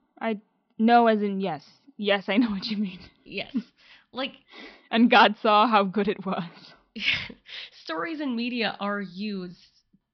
i no as in yes yes i know what you mean yes like and god saw how good it was stories and media are used